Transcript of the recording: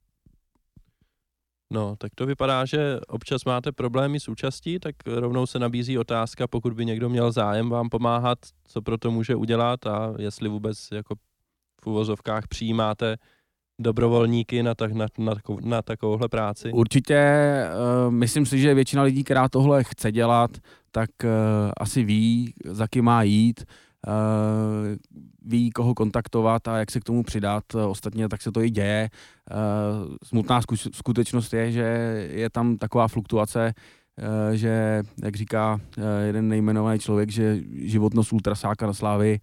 No, tak to vypadá, že občas máte problémy s účastí, tak rovnou se nabízí otázka, pokud by někdo měl zájem vám pomáhat, co pro to může udělat a jestli vůbec jako v uvozovkách přijímáte dobrovolníky na, tak, na, na, takovou, na takovouhle práci? Určitě. Uh, myslím si, že většina lidí, která tohle chce dělat, tak uh, asi ví, za kým má jít, uh, ví, koho kontaktovat a jak se k tomu přidat. Ostatně, tak se to i děje. Uh, smutná skutečnost je, že je tam taková fluktuace, uh, že, jak říká uh, jeden nejmenovaný člověk, že životnost ultrasáka na slávy